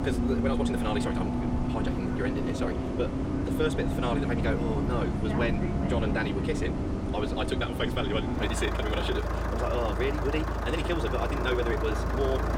when I was watching the finale, sorry, I'm hijacking the, your ending here. Sorry, but the first bit of the finale that made me go, oh no, was when John and Danny were kissing. I was. I took that on face value. I didn't maybe see it coming when I should have. I was like, "Oh, really, Woody?" And then he kills her. But I didn't know whether it was more